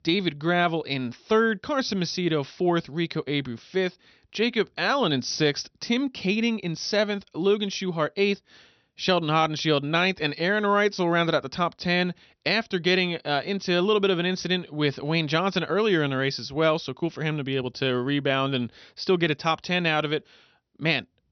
david gravel in third carson macedo fourth rico abreu fifth jacob allen in sixth tim Kading in seventh logan shuhart eighth sheldon hoddenshield ninth, and aaron reitzel rounded out the top 10 after getting uh, into a little bit of an incident with wayne johnson earlier in the race as well so cool for him to be able to rebound and still get a top 10 out of it man